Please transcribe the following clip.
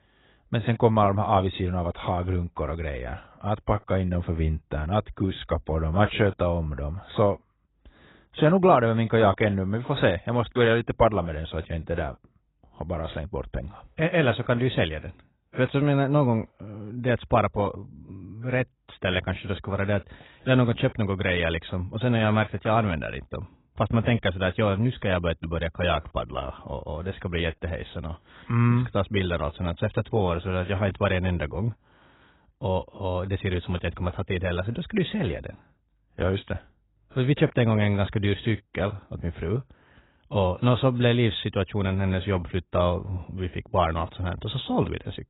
Men sen kommer alla de här avigsidorna av att ha grunkor och grejer, Att packa in dem för vintern, att kuska på dem, att sköta om dem. Så. så jag är nog glad över min kajak ännu men vi får se. Jag måste börja lite paddla med den så att jag inte är där. Har bara slängt bort pengar. Eller så kan du ju sälja den. För någon gång. Det att spara på rätt ställe kanske det skulle vara det att. Jag har någon gång köpt några grejer liksom. Och sen har jag märkt att jag använder det inte dem. Fast man tänker sådär att ja, nu ska jag börja kajakpaddla. Och, och det ska bli jättehejsan. Och det ska tas bilder och sådär. Så efter två år så har jag inte varit en enda gång. Och, och det ser ut som att jag inte kommer att ha tid heller. Så då ska du ju sälja den. Ja, just det. För vi köpte en gång en ganska dyr cykel. Åt min fru. Och, och så blev livssituationen, hennes jobb flyttade och vi fick barn och allt sånt här. Så, så sålde vi den